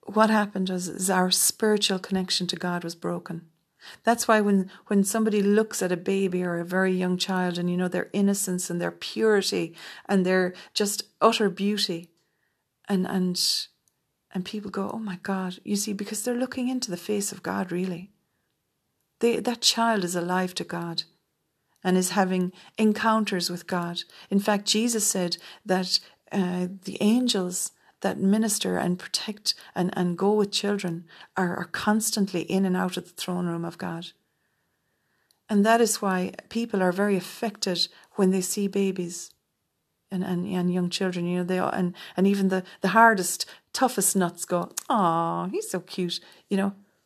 what happened is, is our spiritual connection to god was broken that's why when when somebody looks at a baby or a very young child and you know their innocence and their purity and their just utter beauty and and and people go oh my god you see because they're looking into the face of god really they, that child is alive to god and is having encounters with god in fact jesus said that uh, the angels that minister and protect and, and go with children are, are constantly in and out of the throne room of God. And that is why people are very affected when they see babies and, and, and young children. You know, they, and, and even the, the hardest, toughest nuts go, oh, he's so cute, you know.